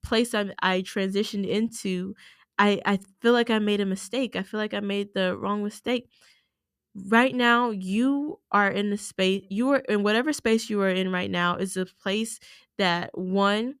place i, I transitioned into I, I feel like i made a mistake i feel like i made the wrong mistake right now you are in the space you are in whatever space you are in right now is a place that one